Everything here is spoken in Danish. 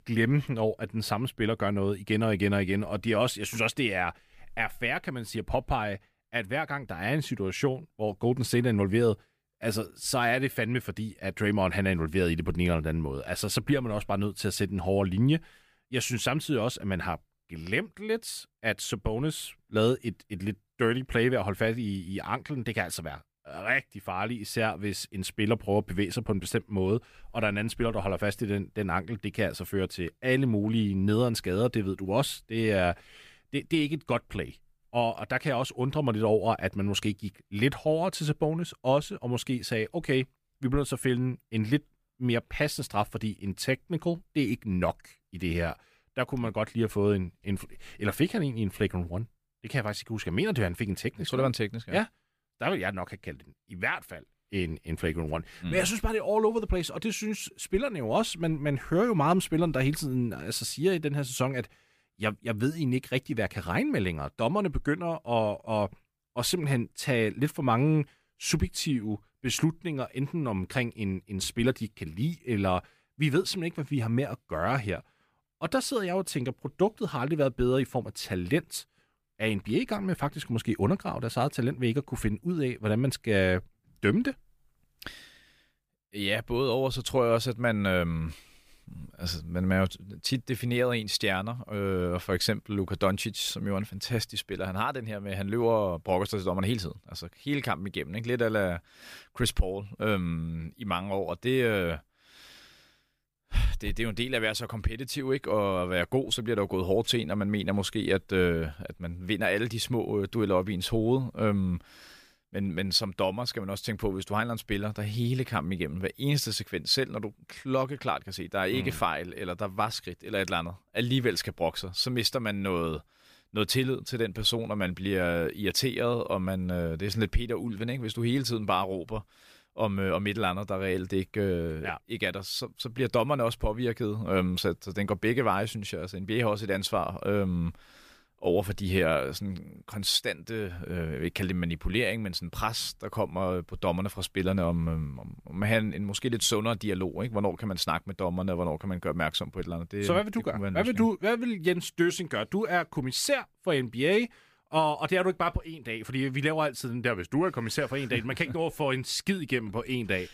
glemme, når den samme spiller gør noget igen og igen og igen. Og det er også, jeg synes også, det er, er fair, kan man sige, at påpege, at hver gang der er en situation, hvor Golden State er involveret altså, så er det fandme fordi, at Draymond han er involveret i det på den ene eller anden måde. Altså, så bliver man også bare nødt til at sætte en hårdere linje. Jeg synes samtidig også, at man har glemt lidt, at Sabonis lavede et, et lidt dirty play ved at holde fast i, i anklen. Det kan altså være rigtig farligt, især hvis en spiller prøver at bevæge sig på en bestemt måde, og der er en anden spiller, der holder fast i den, den ankel. Det kan altså føre til alle mulige nederen skader. Det ved du også. Det er, det, det er ikke et godt play. Og der kan jeg også undre mig lidt over, at man måske gik lidt hårdere til Sabonis også, og måske sagde, okay, vi bliver nødt til at finde en lidt mere passende straf, fordi en technical, det er ikke nok i det her. Der kunne man godt lige have fået en, en, eller fik han en i en flagrant one? Det kan jeg faktisk ikke huske. Jeg mener, at han fik en teknisk. Så tror, det var en teknisk, ja. ja der vil jeg nok have kaldt den i hvert fald en, en flagrant one. Mm. Men jeg synes bare, det er all over the place, og det synes spillerne jo også. Man, man hører jo meget om spillerne, der hele tiden altså siger i den her sæson, at jeg, jeg, ved egentlig ikke rigtig, hvad jeg kan regne med længere. Dommerne begynder at, at, at, at simpelthen tage lidt for mange subjektive beslutninger, enten omkring en, en, spiller, de kan lide, eller vi ved simpelthen ikke, hvad vi har med at gøre her. Og der sidder jeg og tænker, produktet har aldrig været bedre i form af talent. Er NBA i gang med faktisk måske undergrave deres eget talent, ved ikke at kunne finde ud af, hvordan man skal dømme det? Ja, både over, så tror jeg også, at man... Øh... Altså man er jo tit defineret ens stjerner, og øh, for eksempel Luka Doncic, som jo er en fantastisk spiller, han har den her med, at han løber og brokker sig hele tiden, altså hele kampen igennem, ikke? lidt af Chris Paul øh, i mange år, og det, øh, det, det er jo en del af at være så kompetitiv, ikke og at være god, så bliver der jo gået hårdt til en, og man mener måske, at, øh, at man vinder alle de små dueller op i ens hoved øh, men, men som dommer skal man også tænke på, hvis du har en eller anden spiller, der hele kampen igennem hver eneste sekvens, selv når du klokkeklart kan se, at der er ikke mm. fejl, eller der var skridt, eller et eller andet, alligevel skal brokke sig. Så mister man noget, noget tillid til den person, og man bliver irriteret. og man, øh, Det er sådan lidt Peter-Ulven, ikke? Hvis du hele tiden bare råber om, øh, om et eller andet, der reelt ikke, øh, ja. ikke er der, så, så bliver dommerne også påvirket. Øhm, så, så den går begge veje, synes jeg. Så vi har også et ansvar. Øhm, overfor de her sådan, konstante, øh, jeg vil ikke kalde det manipulering, men sådan pres, der kommer på dommerne fra spillerne, om, om, om at have en, en måske lidt sundere dialog. Ikke? Hvornår kan man snakke med dommerne, og hvornår kan man gøre opmærksom på et eller andet? Det, Så hvad vil det du gøre? Hvad vil, du, hvad vil Jens Døsing gøre? Du er kommissær for NBA, og, og det er du ikke bare på en dag, fordi vi laver altid den der, hvis du er kommissær for en dag, man kan ikke nå at få en skid igennem på en dag.